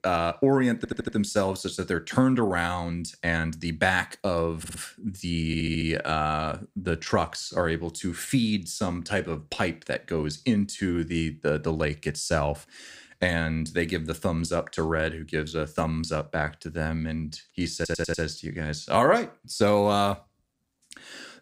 uh, orient themselves such so that they're turned around, and the back of the uh, the trucks are able to feed some type of pipe that goes into the, the the lake itself. And they give the thumbs up to Red, who gives a thumbs up back to them. And he says to you guys, "All right, so uh,